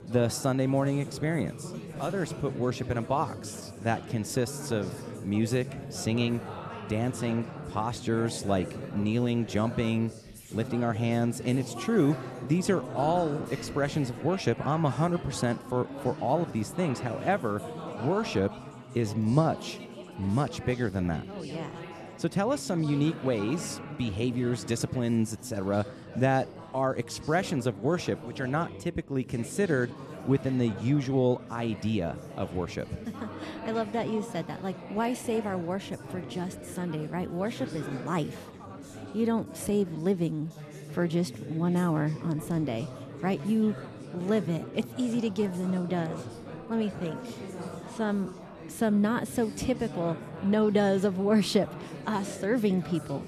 the Sunday morning experience. Mm-hmm. Others put worship in a box that consists of music and singing, dancing, postures like kneeling, jumping, lifting our hands. and it's true. these are all expressions of worship. I'm a hundred percent for all of these things. However, worship is much, much bigger than that. Oh, yeah. So tell us some unique ways, behaviors, disciplines, etc., that are expressions of worship which are not typically considered within the usual idea of worship. I love that you said that. Like why save our worship for just Sunday? Right? Worship is life. You don't save living for just 1 hour on Sunday. Right? You live it. It's easy to give the no-does. Let me think. Some some not so typical no does of worship, uh, serving people.